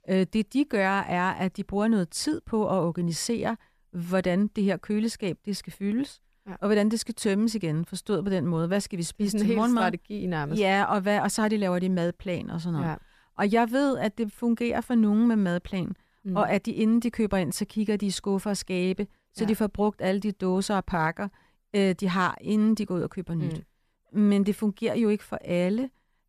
Øh, det de gør, er, at de bruger noget tid på at organisere, hvordan det her køleskab det skal fyldes, ja. og hvordan det skal tømmes igen. Forstået på den måde. Hvad skal vi spise til morgenmad? Det er en strategi nærmest. Ja, og, hvad? og så har de lavet madplan og sådan noget. Ja. Og jeg ved, at det fungerer for nogen med madplan, mm. og at de inden de køber ind, så kigger de i skuffer og skabe, så ja. de får brugt alle de dåser og pakker, de har inden de går ud og køber nyt, mm. men det fungerer jo ikke for alle.